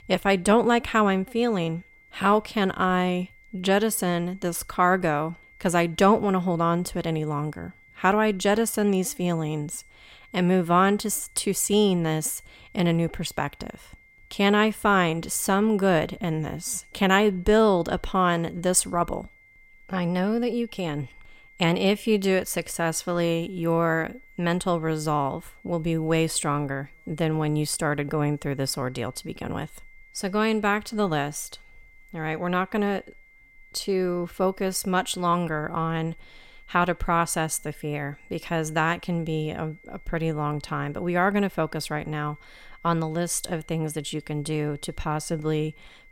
If I don't like how I'm feeling, how can I jettison this cargo? Because I don't want to hold on to it any longer. How do I jettison these feelings and move on to, to seeing this in a new perspective? Can I find some good in this? Can I build upon this rubble? I know that you can and if you do it successfully your mental resolve will be way stronger than when you started going through this ordeal to begin with so going back to the list all right we're not going to to focus much longer on how to process the fear because that can be a, a pretty long time but we are going to focus right now on the list of things that you can do to possibly